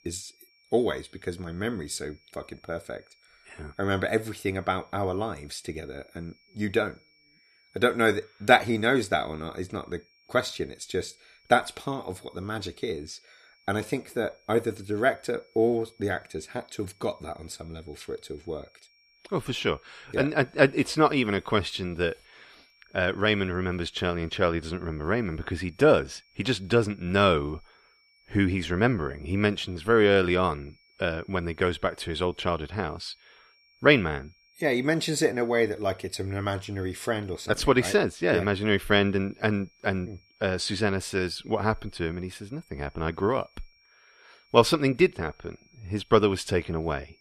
is. Always because my memory's so fucking perfect. Yeah. I remember everything about our lives together, and you don't. I don't know that, that he knows that or not is not the question. It's just that's part of what the magic is. And I think that either the director or the actors had to have got that on some level for it to have worked. Oh, for sure. Yeah. And, and, and it's not even a question that uh, Raymond remembers Charlie and Charlie doesn't remember Raymond because he does. He just doesn't know. Who he's remembering? He mentions very early on uh, when they goes back to his old childhood house, Rain Man. Yeah, he mentions it in a way that like it's an imaginary friend or something. That's what right? he says. Yeah, yeah, imaginary friend, and and, and uh, Susanna says what happened to him, and he says nothing happened. I grew up. Well, something did happen. His brother was taken away.